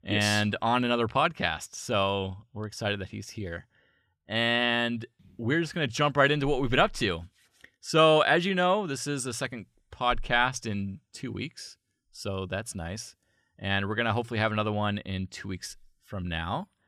and on another podcast. So we're excited that he's here. And we're just going to jump right into what we've been up to. So, as you know, this is the second podcast in two weeks. So that's nice. And we're going to hopefully have another one in two weeks from now.